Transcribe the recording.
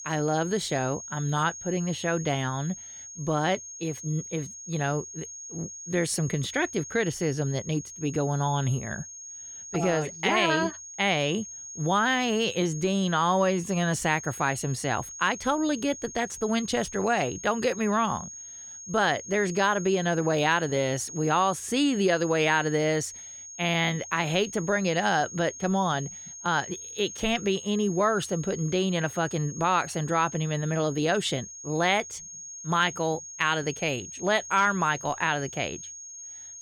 i love the show i'm not putting the show down but if if you know th- w- there's some constructive criticism that needs to be going on here because uh, yeah. a a why is dean always going to sacrifice himself i totally get that that's the winchester way don't get me wrong but there's gotta be another way out of this we all see the other way out of this. And I hate to bring it up, but come on, uh, it can't be any worse than putting Dean in a fucking box and dropping him in the middle of the ocean. Let Michael out of the cage. Let our Michael out of the cage.